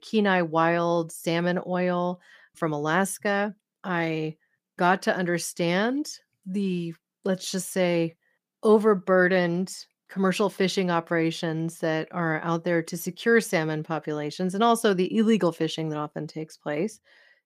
Kenai wild salmon oil from Alaska. I got to understand. The, let's just say, overburdened commercial fishing operations that are out there to secure salmon populations, and also the illegal fishing that often takes place,